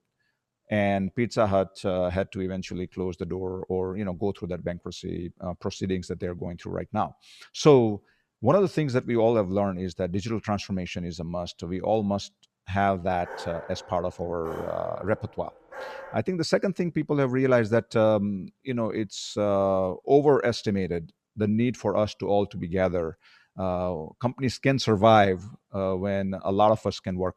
and Pizza Hut uh, had to eventually close the door, or you know, go through that bankruptcy uh, proceedings that they're going through right now. So one of the things that we all have learned is that digital transformation is a must. We all must have that uh, as part of our uh, repertoire. I think the second thing people have realized that um, you know it's uh, overestimated the need for us to all to be together. Uh, companies can survive uh, when a lot of us can work